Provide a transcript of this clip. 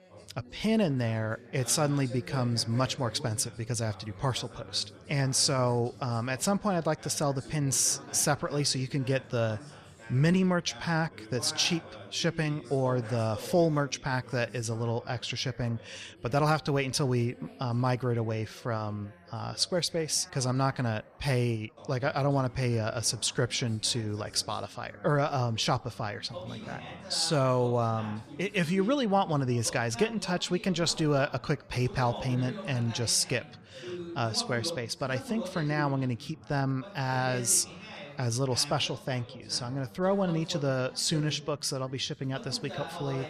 a pin in there, it suddenly becomes much more expensive because I have to do parcel post. And so um, at some point, I'd like to sell the pins separately so you can get the. Mini merch pack that's cheap shipping, or the full merch pack that is a little extra shipping. But that'll have to wait until we uh, migrate away from uh, Squarespace because I'm not going to pay. Like, I don't want to pay a, a subscription to like Spotify or, or um, Shopify or something like that. So, um, if you really want one of these guys, get in touch. We can just do a, a quick PayPal payment and just skip uh, Squarespace. But I think for now, I'm going to keep them as as little special thank you so i'm going to throw one in each of the soonish books that i'll be shipping out this week hopefully